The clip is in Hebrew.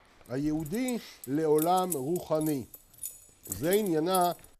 היהודי לעולם רוחני. זה עניינה